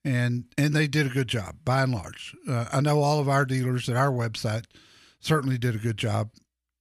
and and they did a good job by and large uh, i know all of our dealers at our website certainly did a good job